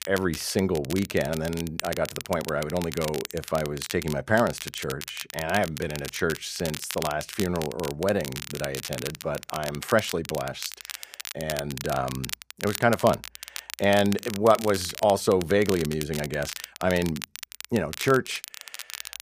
every single weekend. And then I got to the point where I would only go if I was taking my parents to church. And I haven't been in a church since the last funeral or wedding that I attended, but I'm freshly blessed. And um, it was kind of fun. And what was also vaguely amusing, I guess, I mean, you know, church,